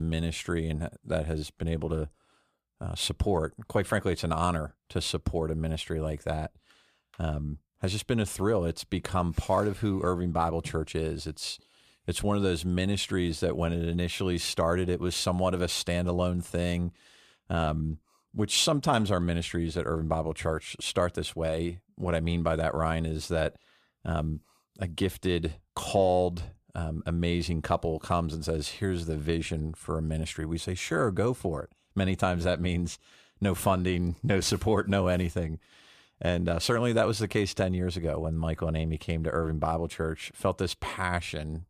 ministry and that has been able to uh, support, quite frankly, it's an honor to support a ministry like that. Um, has just been a thrill. It's become part of who Irving Bible Church is. It's it's one of those ministries that when it initially started, it was somewhat of a standalone thing. Um, which sometimes our ministries at Irving Bible Church start this way. What I mean by that, Ryan, is that um, a gifted, called, um, amazing couple comes and says, "Here's the vision for a ministry." We say, "Sure, go for it." Many times that means no funding, no support, no anything. And uh, certainly, that was the case ten years ago when Michael and Amy came to Irving Bible Church, felt this passion